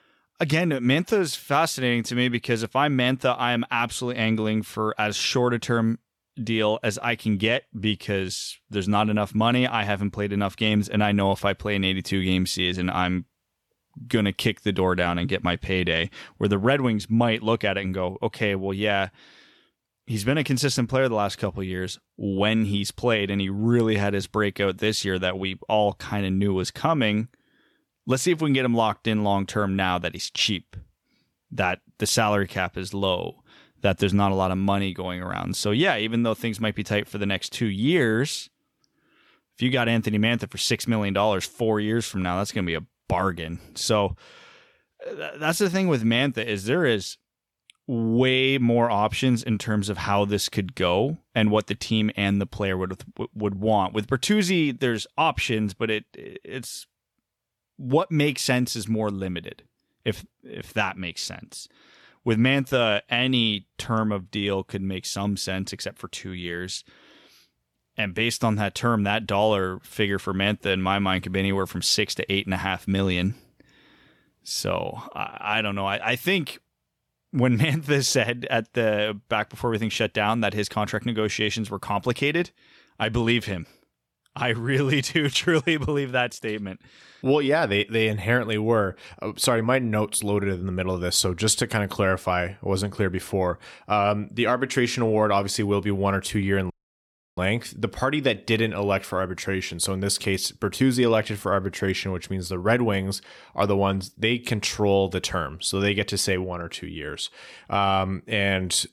again mantha is fascinating to me because if I mantha I am absolutely angling for as short a term deal as I can get because there's not enough money I haven't played enough games and I know if I play an 82 game season I'm going to kick the door down and get my payday where the Red Wings might look at it and go okay well yeah he's been a consistent player the last couple of years when he's played and he really had his breakout this year that we all kind of knew was coming let's see if we can get him locked in long term now that he's cheap that the salary cap is low that there's not a lot of money going around so yeah even though things might be tight for the next 2 years if you got Anthony Mantha for 6 million dollars 4 years from now that's going to be a bargain. So th- that's the thing with Mantha is there is way more options in terms of how this could go and what the team and the player would would want. with bertuzzi there's options but it it's what makes sense is more limited if if that makes sense. with Mantha, any term of deal could make some sense except for two years. And based on that term, that dollar figure for Mantha in my mind could be anywhere from six to eight and a half million. So I I don't know. I, I think when Mantha said at the back before everything shut down that his contract negotiations were complicated, I believe him. I really do truly believe that statement. Well, yeah, they, they inherently were. Oh, sorry, my note's loaded in the middle of this. So just to kind of clarify, it wasn't clear before. Um, the arbitration award obviously will be one or two year in length. The party that didn't elect for arbitration, so in this case, Bertuzzi elected for arbitration, which means the Red Wings are the ones, they control the term. So they get to say one or two years. Um, and...